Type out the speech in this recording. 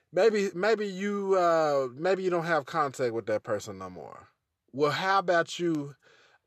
maybe maybe you uh maybe you don't have contact with that person no more well how about you